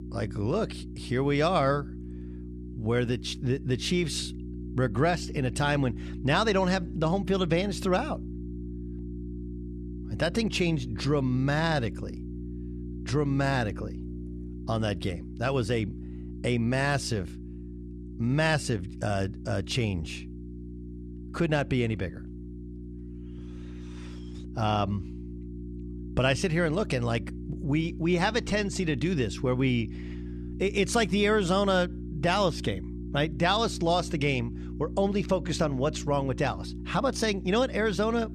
like look, here we are where the the Chiefs regressed in a time when now they don't have the home field advantage throughout. That thing changed dramatically, dramatically on that game. That was a a massive, massive uh uh change. Could not be any bigger. Um but i sit here and look and like we, we have a tendency to do this where we it's like the arizona dallas game right dallas lost the game we're only focused on what's wrong with dallas how about saying you know what arizona